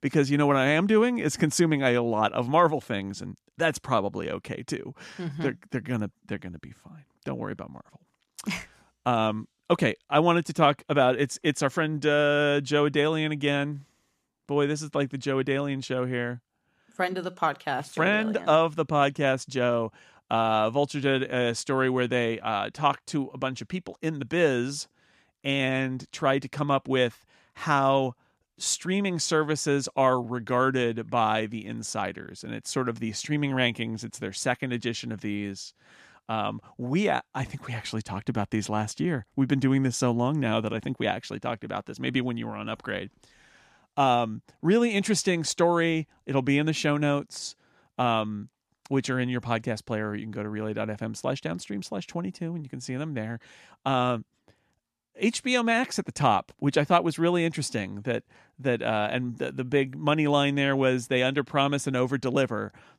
because you know what I am doing is consuming a lot of Marvel things, and that's probably okay too. Mm-hmm. They're they're gonna they're gonna be fine. Don't worry about Marvel. um, okay, I wanted to talk about it's it's our friend uh, Joe Adalian again. Boy, this is like the Joe Adalian show here, friend of the podcast. Joe friend Adalian. of the podcast, Joe uh, Vulture did a story where they uh, talked to a bunch of people in the biz and tried to come up with how streaming services are regarded by the insiders. And it's sort of the streaming rankings. It's their second edition of these. Um, we, a- I think, we actually talked about these last year. We've been doing this so long now that I think we actually talked about this. Maybe when you were on upgrade. Um, really interesting story. It'll be in the show notes, um, which are in your podcast player. You can go to relay.fm slash downstream slash 22 and you can see them there. Um, uh, HBO max at the top, which I thought was really interesting that, that, uh, and the, the big money line there was they under promise and over deliver.